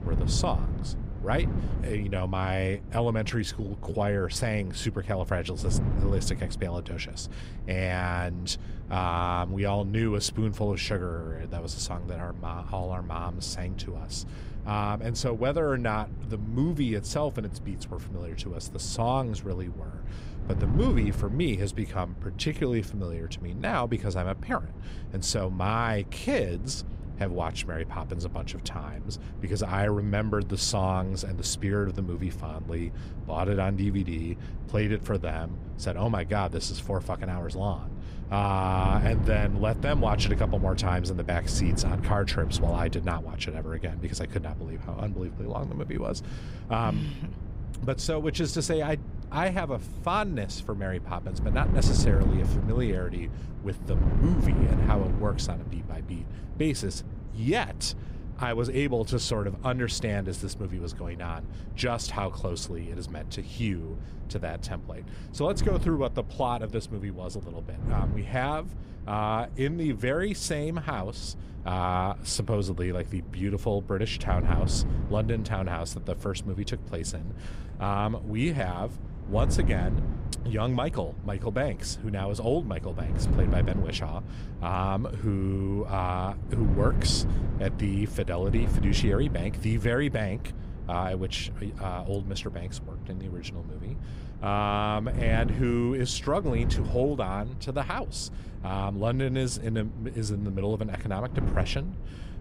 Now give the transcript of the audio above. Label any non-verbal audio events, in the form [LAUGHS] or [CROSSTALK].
were the songs right uh, you know my elementary school choir sang "Super supercalifragilisticexpialidocious and um, we all knew a spoonful of sugar that was a song that our mom all our moms sang to us um, and so whether or not the movie itself and its beats were familiar to us the songs really were but the movie for me has become particularly familiar to me now because i'm a parent and so my kids have watched Mary Poppins a bunch of times because I remembered the songs and the spirit of the movie fondly, bought it on DVD, played it for them, said, Oh my God, this is four fucking hours long. Uh, and then let them watch it a couple more times in the back seats on car trips while I did not watch it ever again because I could not believe how unbelievably long the movie was. Um, [LAUGHS] But, so, which is to say, i I have a fondness for Mary Poppins, but not necessarily a familiarity with the movie and how it works on a beat by beat basis, yet i was able to sort of understand as this movie was going on just how closely it is meant to hew to that template so let's go through what the plot of this movie was a little bit um, we have uh, in the very same house uh, supposedly like the beautiful british townhouse london townhouse that the first movie took place in um, we have once again young Michael Michael Banks, who now is old Michael Banks played by Ben Wishaw um, who uh, who works at the Fidelity fiduciary Bank the very bank, at uh, which uh, old Mister Banks worked in the original movie, um, and who is struggling to hold on to the house. Um, London is in a, is in the middle of an economic depression,